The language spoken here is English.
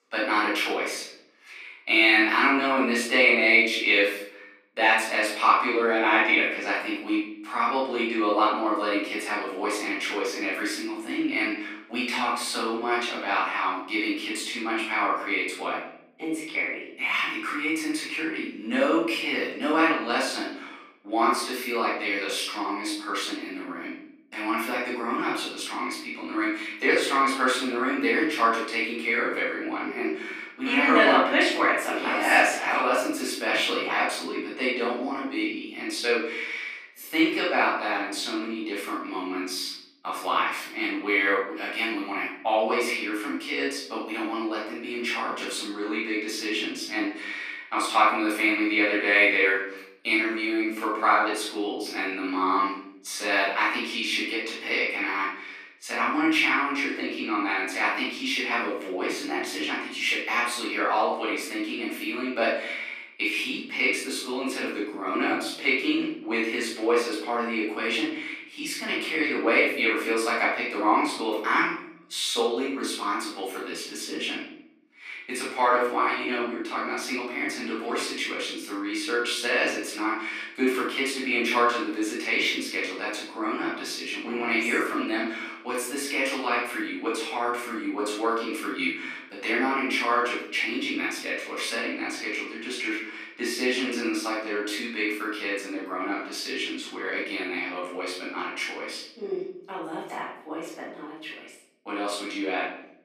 but not a choice. And I don't know in this day and age if that's as popular an idea, because I think we probably do a lot more of letting kids have a voice and a choice in every single thing and we talk so much about how giving kids too much power creates what insecurity yeah it creates insecurity no kid no adolescent wants to feel like they are the strongest person in the room they want to feel like the grown-ups are the strongest people in the room if they're the strongest person in the room they're in charge of taking care of everyone mm-hmm. and we don't even ever though wanna... they push for it sometimes yes, yes. adolescents especially yeah. absolutely but they don't want to be and so think about that in so many different moments of life and where again we want to always hear from kids but we don't want to let them be in charge of some really big decisions and i was talking with a family the other day they're interviewing for private schools and the mom said i think he should get to pick and i said i want to challenge your thinking on that and say i think he should have a voice in that decision i think you should absolutely hear all of what he's thinking and feeling but if he picks the school instead of the grown-ups picking with his voice as part of the equation, he's going to carry the weight if he ever feels like I picked the wrong school if I'm solely responsible for this decision. It's a part of why, you know, we were talking about single parents and divorce situations. The research says it's not good for kids to be in charge of the visitation schedule. That's a grown up decision. We yes. want to hear from them what's the schedule like for you? What's hard for you? What's working for you? But they're not in charge of changing that schedule or setting that schedule. They're just decisions in this life that are too big for kids and they're grown up decisions where, again, they have a voice but not a choice. Mm, I love that voice but not a choice. What else would you add?